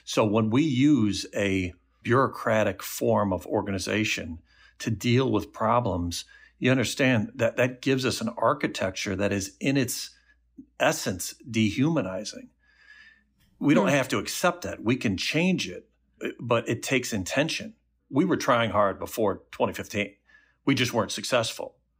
So when we use a bureaucratic form of organization to deal with problems, you understand that that gives us an architecture that is in its essence dehumanizing. We hmm. don't have to accept that. We can change it, but it takes intention. We were trying hard before 2015. We just weren't successful.